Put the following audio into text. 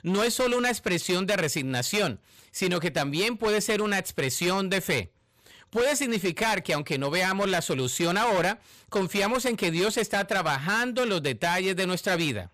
no es sólo una expresión de resignación, sino que también puede ser una expresión de fe. Puede significar que, aunque no veamos la solución ahora, confiamos en que Dios está trabajando en los detalles de nuestra vida.